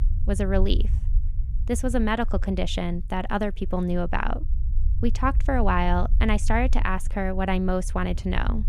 was a relief. This was a medical condition that other people knew about. We talked for a while, and I started to ask her what I most wanted to know